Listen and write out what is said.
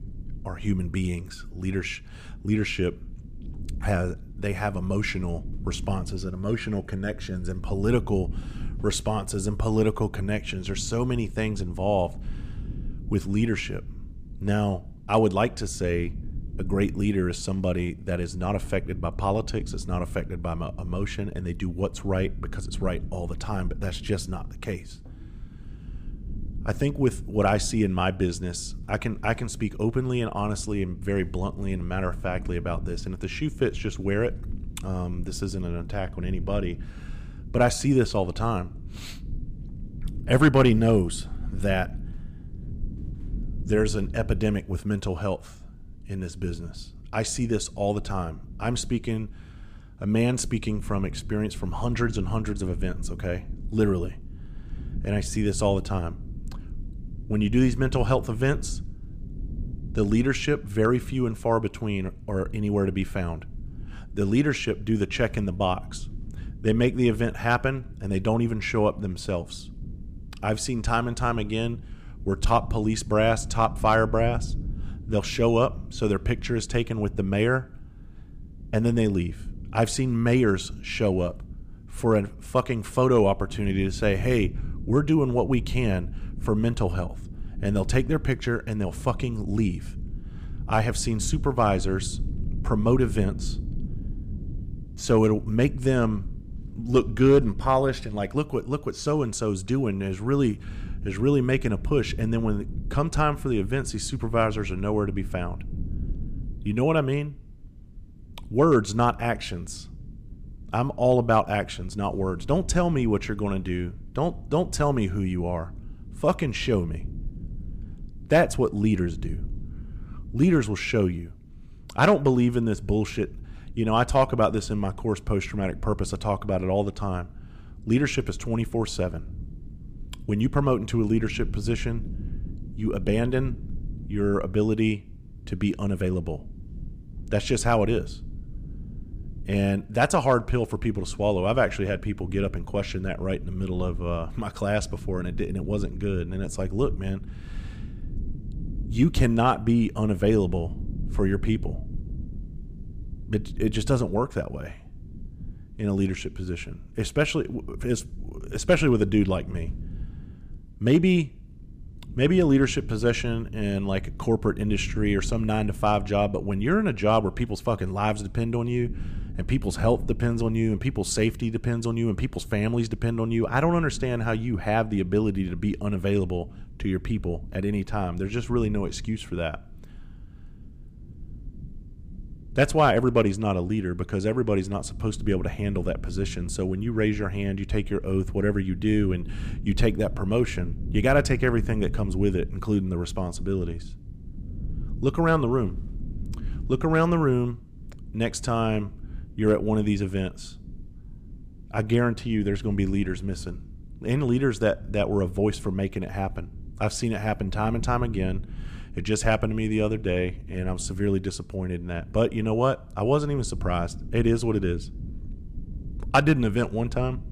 are human beings. Leadership has they have emotional responses and emotional connections and political responses and political connections there's so many things involved with leadership now I would like to say a great leader is somebody that is not affected by politics it's not affected by emotion and they do what's right because it's right all the time but that's just not the case I think with what I see in my business I can I can speak openly and honestly and very bluntly and matter-of-factly about this and if the shoe fits just wear it um, this isn't an attack on anybody, but I see this all the time. Everybody knows that there's an epidemic with mental health in this business. I see this all the time. I'm speaking, a man speaking from experience from hundreds and hundreds of events, okay? Literally. And I see this all the time. When you do these mental health events, the leadership, very few and far between, are anywhere to be found. The leadership do the check in the box. They make the event happen and they don't even show up themselves. I've seen time and time again where top police brass, top fire brass, they'll show up so their picture is taken with the mayor and then they leave. I've seen mayors show up for a fucking photo opportunity to say, hey, we're doing what we can for mental health. And they'll take their picture and they'll fucking leave. I have seen supervisors promote events. So it'll make them look good and polished and like look what look what so and so is doing is really is really making a push and then when come time for the events these supervisors are nowhere to be found. You know what I mean? Words, not actions. I'm all about actions, not words. Don't tell me what you're gonna do. Don't don't tell me who you are. Fucking show me. That's what leaders do. Leaders will show you. I don't believe in this bullshit. You know, I talk about this in my course, Post Traumatic Purpose. I talk about it all the time. Leadership is 24 7. When you promote into a leadership position, you abandon your ability to be unavailable. That's just how it is. And that's a hard pill for people to swallow. I've actually had people get up and question that right in the middle of uh, my class before, and it, didn't, it wasn't good. And then it's like, look, man, you cannot be unavailable for your people. But it, it just doesn't work that way in a leadership position, especially especially with a dude like me. Maybe, maybe a leadership position in like a corporate industry or some nine to five job. But when you're in a job where people's fucking lives depend on you, and people's health depends on you, and people's safety depends on you, and people's families depend on you, I don't understand how you have the ability to be unavailable to your people at any time. There's just really no excuse for that. That's why everybody's not a leader because everybody's not supposed to be able to handle that position. So when you raise your hand, you take your oath, whatever you do and you take that promotion, you got to take everything that comes with it including the responsibilities. Look around the room. Look around the room next time you're at one of these events. I guarantee you there's going to be leaders missing and leaders that that were a voice for making it happen. I've seen it happen time and time again. It just happened to me the other day, and I'm severely disappointed in that, but you know what? I wasn't even surprised. it is what it is. I did an event one time